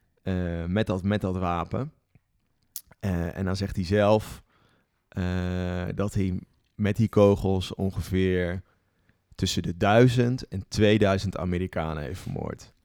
uh, met dat wapen. Met dat uh, en dan zegt hij zelf uh, dat hij met die kogels ongeveer tussen de 1000 en 2000 Amerikanen heeft vermoord.